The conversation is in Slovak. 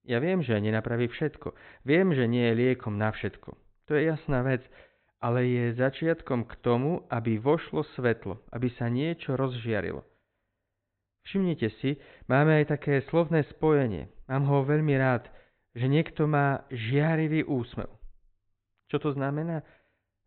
Ja viem, že nenapraví všetko. Viem, že nie je liekom na všetko. To je jasná vec. Ale je začiatkom k tomu, aby vošlo svetlo, aby sa niečo rozžiarilo. Všimnite si, máme aj také slovné spojenie. Mám ho veľmi rád, že niekto má žiarivý úsmev. Čo to znamená?